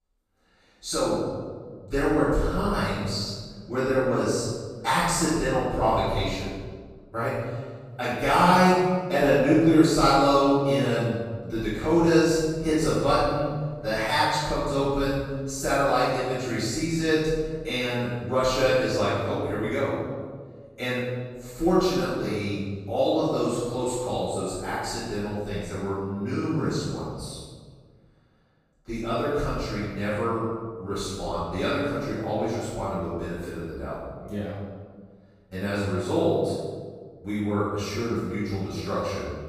So there were times where there was accidental provocation, right? A guy at a nuclear silo in the Dakotas hits a button, the hatch comes open, satellite imagery sees it, and Russia is like, oh, here we go. And fortunately, all of those close calls, those accidental things, there were numerous ones. The other country never responded. The other country always responded with benefit of the doubt. Yeah. And as a result, we were assured of mutual destruction.